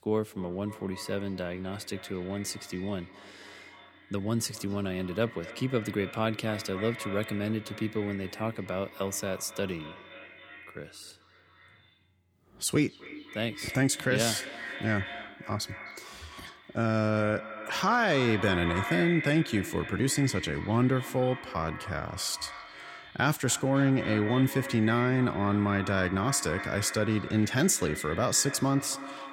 from a 147 diagnostic to a 161, the 161 I ended up with. Keep up the great podcast. I love to recommend it to people when they talk about LSAT studying, Chris. Sweet. Thanks. Thanks, Chris. Yeah. yeah. Awesome. Uh, hi, Ben and Nathan. Thank you for producing such a wonderful podcast. After scoring a 159 on my diagnostic, I studied intensely for about six months